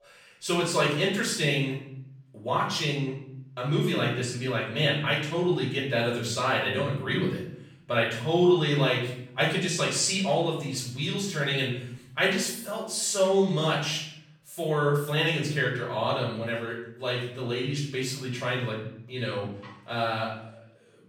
So it's like interesting watching a movie like this and being like, man, I totally get that other side. I don't agree with it, but I totally like, I could just like see all of these wheels turning. And I just felt so much for Flanagan's character, Autumn, whenever like the lady's basically trying to like, you know, uh,